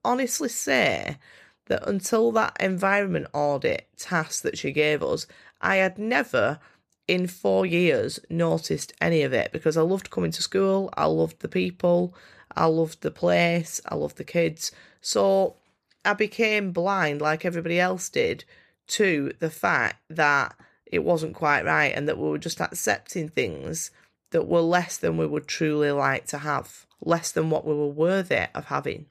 honestly say that until that environment audit task that she gave us, I had never in four years noticed any of it because i loved coming to school i loved the people i loved the place i loved the kids so i became blind like everybody else did to the fact that it wasn't quite right and that we were just accepting things that were less than we would truly like to have less than what we were worthy of having